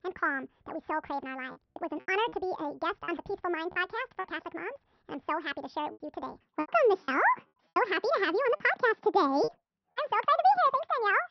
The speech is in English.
and calm that we so crave in our lives. It was an honor to be a guest on the Peaceful Mind podcast for Catholic moms. And I'm so happy to share it with you today. Welcome, Michelle. So happy to have you on the podcast today. I am so excited to be here. Thanks, Danielle.